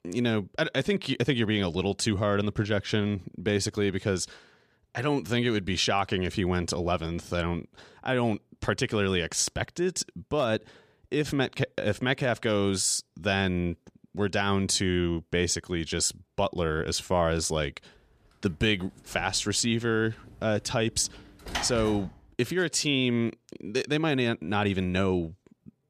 you know, I, I think, I think you're being a little too hard on the projection, basically, because I don't think it would be shocking if he went 11th. I don't, I don't particularly expect it, but if Metcalf- if Metcalf goes, then we're down to basically just Butler as far as like the big fast receiver uh, types, so. If you're a team, they might not even know